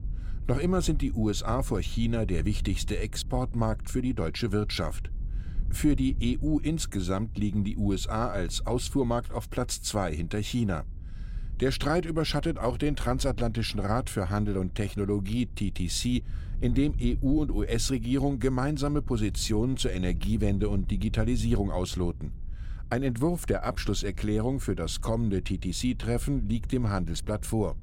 Noch immer sind die USA vor China der wichtigste Exportmarkt für die deutsche Wirtschaft. Für die EU insgesamt liegen die USA als Ausfuhrmarkt auf Platz zwei hinter China. Der Streit überschattet auch den Transatlantischen Rat für Handel und Technologie, TTC, in dem EU- und us regierungen gemeinsame Positionen zur Energiewende und Digitalisierung ausloten. Ein Entwurf der Abschlusserklärung für das kommende TTC-Treffen liegt im Handelsblatt vor.